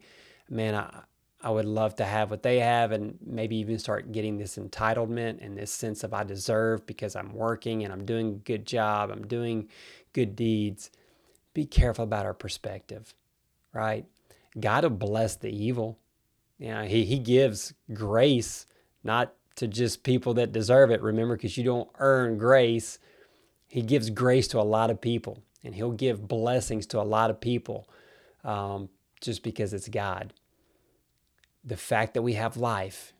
man i I would love to have what they have and maybe even start getting this entitlement and this sense of I deserve because I'm working and I'm doing a good job, I'm doing good deeds. Be careful about our perspective, right? God will bless the evil. Yeah, you know, he, he gives grace, not to just people that deserve it, remember, because you don't earn grace. He gives grace to a lot of people and He'll give blessings to a lot of people um, just because it's God. The fact that we have life